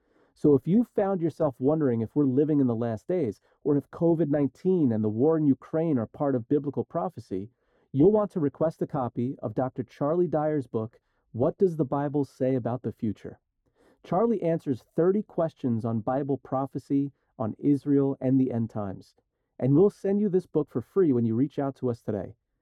so if you've found yourself wondering if we're living in the last days or if COVID-19 and the war in Ukraine are part of biblical prophecy, you'll want to request a copy of Dr. Charlie Dyer's book, What Does the Bible Say About the Future? Charlie answers 30 questions on Bible prophecy, on Israel and the end times, and we'll send you this book for free when you reach out to us today.